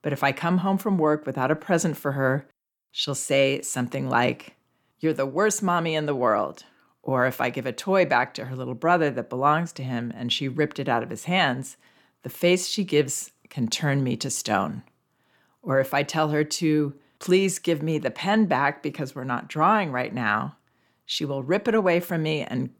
But if I come home from work without a present for her, she'll say something like, You're the worst mommy in the world. Or if I give a toy back to her little brother that belongs to him and she ripped it out of his hands, the face she gives can turn me to stone. Or if I tell her to, Please give me the pen back because we're not drawing right now, she will rip it away from me and